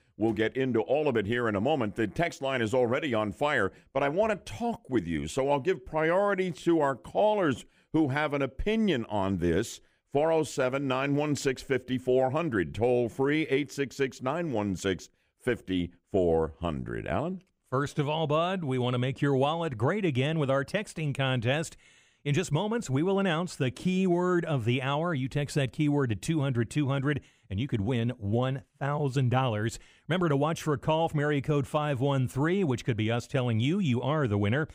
We'll get into all of it here in a moment. The text line is already on fire, but I want to talk with you. So I'll give priority to our callers who have an opinion on this 407 916 5400. Toll free 866 916 5400. Alan? First of all, Bud, we want to make your wallet great again with our texting contest. In just moments, we will announce the keyword of the hour. You text that keyword to 200 200, and you could win $1,000. Remember to watch for a call from area code 513, which could be us telling you you are the winner.